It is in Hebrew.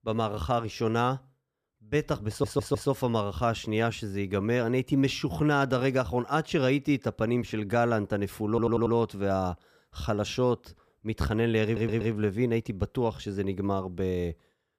במערכה הראשונה. בטח בסוף המערכה השנייה שזה ייגמר. אני הייתי משוכנע עד הרגע האחרון, עד שראיתי את הפנים של גלנט, הנפולות והחלשות, מתחנן ליריב לוין, הייתי בטוח שזה נגמר